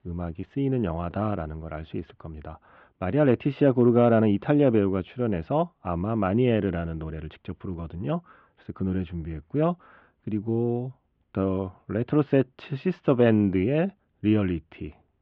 음악이 쓰이는 영화다라는 걸알수 있을 겁니다. 마리아 레티시아 고르가라는 이탈리아 배우가 출연해서 아마 마니에르라는 노래를 직접 부르거든요. 그래서 그 노래 준비했고요. 그리고 더 레트로세츠 시스터밴드의 리얼리티.